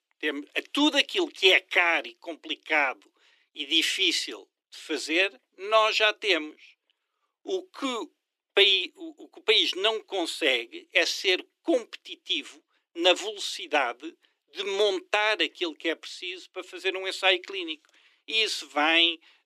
Tem, a tudo aquilo que é caro e complicado e difícil de fazer nós já temos o que o país não consegue é ser competitivo na velocidade de montar aquilo que é preciso para fazer um ensaio clínico. isso vem